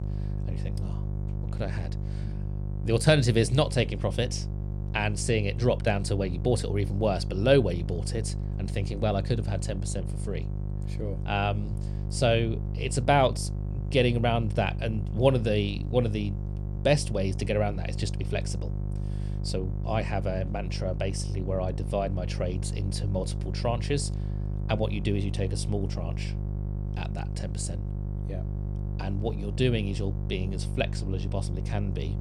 and you think oh what could i had mm. the alternative is not taking profit and seeing it drop down to where you bought it or even worse below where you bought it and thinking well i could have had 10% for free sure um so it's about getting around that and one of the one of the best ways to get around that is just to be flexible so I have a mantra basically where I divide my trades into multiple tranches. And what you do is you take a small tranche at that 10%. Yeah. And what you're doing is you're being as flexible as you possibly can be.